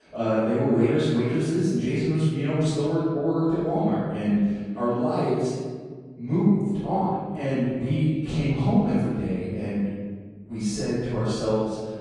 uh, they were waiters and waitresses and jason was you know still work, worked at walmart and our lives Moved on and we came home every day and we said to ourselves,